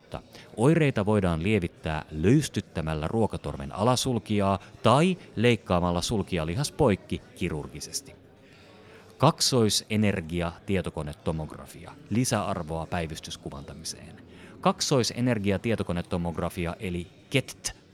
oireita voidaan lievittää löystyttämällä ruokatorven alasulkijaa tai leikkaamalla sulkijalihas poikki kirurgisesti. Kaksoisenergia tietokonetomografia, lisäarvoa päivystyskuvantamiseen. Kaksoisenergia tietokonetomografia eli KETT